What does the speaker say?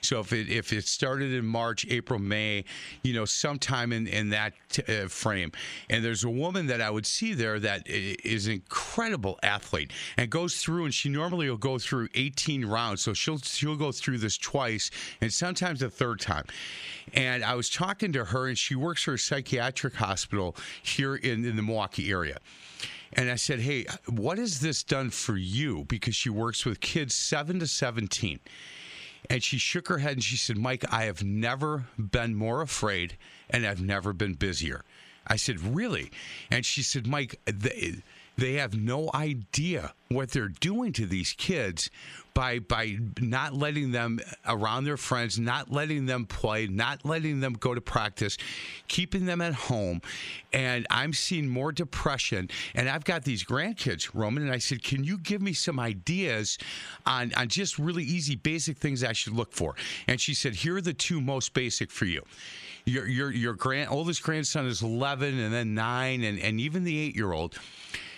So if it if it started in March, April, May, you know, sometime in in that t- uh, frame. And there's a woman that I would see there that is an incredible athlete, and goes through. And she normally will go through 18 rounds, so she'll she'll go through this twice, and sometimes a third time. And I was talking to her, and she works for a psychiatric hospital here in, in the Milwaukee area. And I said, Hey, what has this done for you? Because she works with kids seven to 17. And she shook her head and she said, Mike, I have never been more afraid and I've never been busier. I said, Really? And she said, Mike, they, they have no idea what they're doing to these kids. By by not letting them around their friends, not letting them play, not letting them go to practice, keeping them at home. And I'm seeing more depression. And I've got these grandkids, Roman. And I said, Can you give me some ideas on, on just really easy, basic things I should look for? And she said, Here are the two most basic for you your, your, your grand, oldest grandson is 11, and then nine, and, and even the eight year old